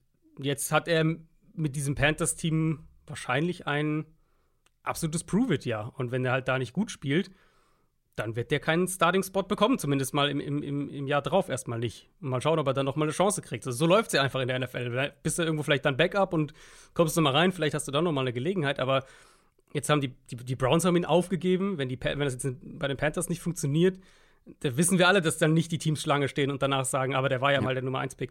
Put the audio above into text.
jetzt hat er mit diesem Panthers-Team wahrscheinlich ein absolutes prove it ja. Und wenn er halt da nicht gut spielt, dann wird der keinen Starting-Spot bekommen, zumindest mal im, im, im Jahr drauf erstmal nicht. Mal schauen, ob er dann noch mal eine Chance kriegt. Also so läuft's ja einfach in der NFL. Da bist du irgendwo vielleicht dann Backup und kommst du mal rein, vielleicht hast du dann noch mal eine Gelegenheit. Aber jetzt haben die, die, die Browns haben ihn aufgegeben. Wenn, die, wenn das jetzt bei den Panthers nicht funktioniert da wissen wir alle, dass dann nicht die Teams schlange stehen und danach sagen, aber der war ja, ja. mal der Nummer 1-Pick,